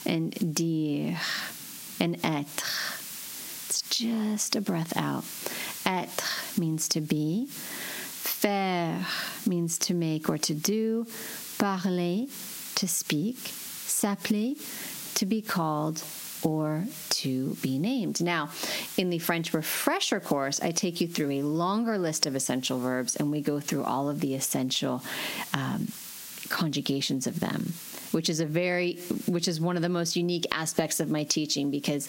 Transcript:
and dire and être it's just a breath out être means to be faire means to make or to do parler to speak s'appeler to be called or to be named now in the french refresher course i take you through a longer list of essential verbs and we go through all of the essential um, conjugations of them which is a very which is one of the most unique aspects of my teaching because